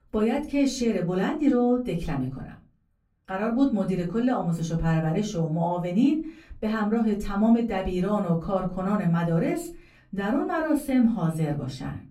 باید که شعر بلندی رو دکلمه کنم. قرار بود مدیر کل آموزش و پرورش و معاونین به همراه تمام دبیران و کارکنان مدارس در اون مراسم حاضر باشند.